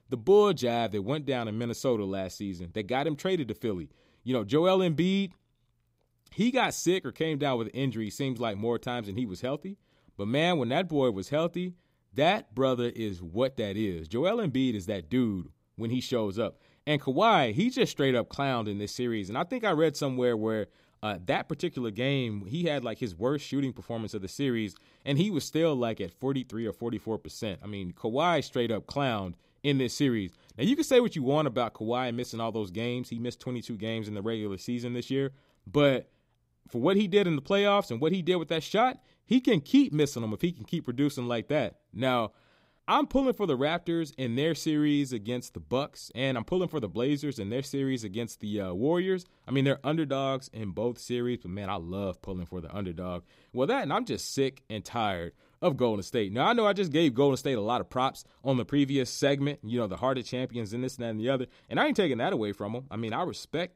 the bull jive that went down in Minnesota last season that got him traded to Philly. You know, Joel Embiid, he got sick or came down with injury. Seems like more times than he was healthy. But man, when that boy was healthy, that brother is what that is. Joel Embiid is that dude when he shows up. And Kawhi, he just straight up clowned in this series. And I think I read somewhere where uh, that particular game he had like his worst shooting performance of the series, and he was still like at forty three or forty four percent. I mean, Kawhi straight up clowned. In this series, now you can say what you want about Kawhi missing all those games. He missed 22 games in the regular season this year, but for what he did in the playoffs and what he did with that shot, he can keep missing them if he can keep producing like that. Now, I'm pulling for the Raptors in their series against the Bucks, and I'm pulling for the Blazers in their series against the uh, Warriors. I mean, they're underdogs in both series, but man, I love pulling for the underdog. Well, that, and I'm just sick and tired of Golden State. Now, I know I just gave Golden State a lot of props on the previous segment, you know, the hearted champions in this and that and the other, and I ain't taking that away from them. I mean, I respect